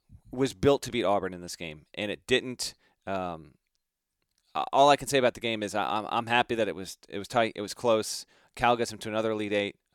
was built to beat auburn in this game and it didn't um, all i can say about the game is I, I'm, I'm happy that it was it was tight it was close cal gets him to another lead eight